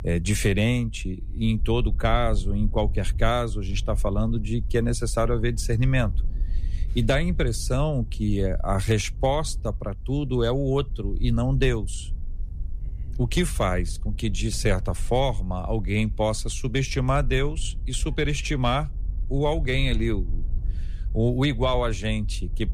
é, diferente, e em todo caso, em qualquer caso, a gente está falando de que é necessário haver discernimento. E dá a impressão que a resposta para tudo é o outro e não Deus. Uhum. O que faz com que, de certa forma, alguém possa subestimar Deus e superestimar. O alguém ali, o, o, o igual a gente, que